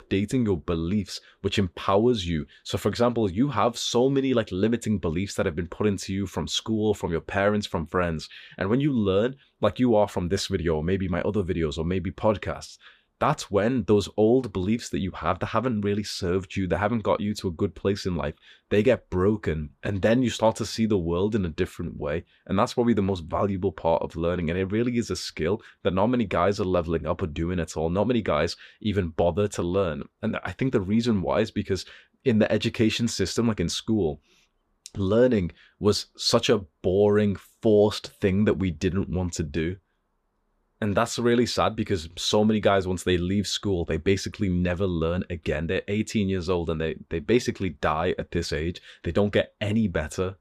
your beliefs, which empowers you. So for example, you have so many like limiting beliefs that have been put into you from school, from your parents, from friends. And when you learn, like you are from this video, or maybe my other videos, or maybe podcasts, that's when those old beliefs that you have that haven't really served you, that haven't got you to a good place in life, they get broken. And then you start to see the world in a different way. And that's probably the most valuable part of learning. And it really is a skill that not many guys are leveling up or doing at all. Not many guys even bother to learn. And I think the reason why is because in the education system, like in school, learning was such a boring, forced thing that we didn't want to do. And that's really sad because so many guys, once they leave school, they basically never learn again. They're 18 years old and they, they basically die at this age. They don't get any better.